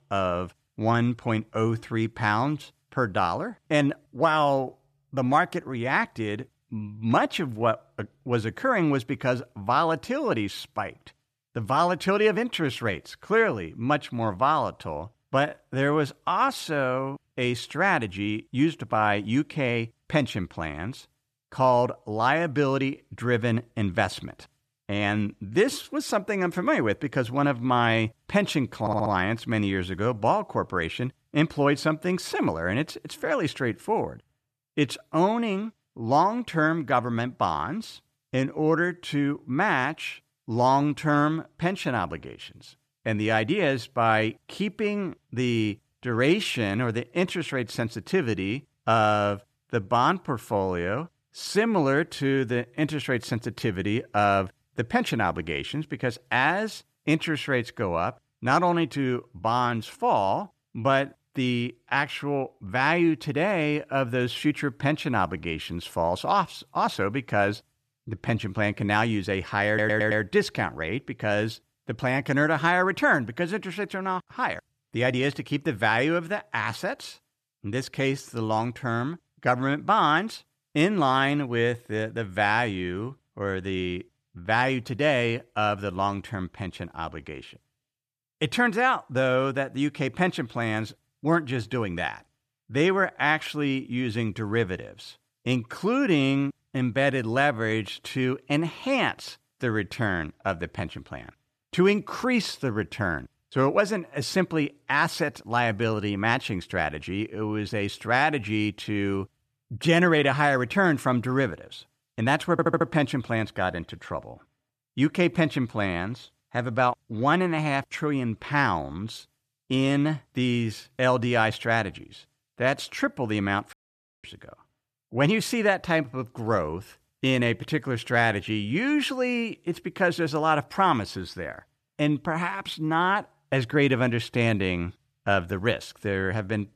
of 1.03 pounds per dollar. And while the market reacted, much of what was occurring was because volatility spiked. The volatility of interest rates, clearly much more volatile. But there was also a strategy used by UK pension plans called liability driven investment and this was something i'm familiar with because one of my pension clients many years ago ball corporation employed something similar and it's it's fairly straightforward it's owning long-term government bonds in order to match long-term pension obligations and the idea is by keeping the duration or the interest rate sensitivity of the bond portfolio similar to the interest rate sensitivity of the pension obligations, because as interest rates go up, not only do bonds fall, but the actual value today of those future pension obligations falls off also because the pension plan can now use a higher discount rate because the plan can earn a higher return because interest rates are now higher. The idea is to keep the value of the assets, in this case, the long term government bonds, in line with the, the value or the Value today of the long term pension obligation. It turns out, though, that the UK pension plans weren't just doing that. They were actually using derivatives, including embedded leverage, to enhance the return of the pension plan, to increase the return. So it wasn't a simply asset liability matching strategy, it was a strategy to generate a higher return from derivatives. And that's where pension plans got into trouble uk pension plans have about 1.5 trillion pounds in these ldi strategies. that's triple the amount from years ago. when you see that type of growth in a particular strategy, usually it's because there's a lot of promises there and perhaps not as great of understanding of the risk. there have been